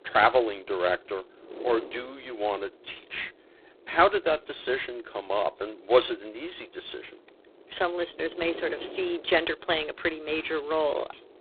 traveling director, or do you want to teach? How did that decision come up, and was it an easy decision? Some listeners may sort of see gender playing a pretty major role